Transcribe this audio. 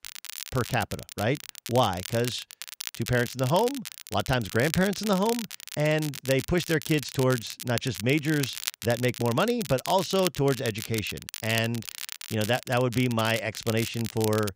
per capita, right? Why? Because two parents in the home, a lot of times grandparents in the home, and they push their kids towards not just majors that make more money, but also towards education. And, you know, that, that would be my explanation for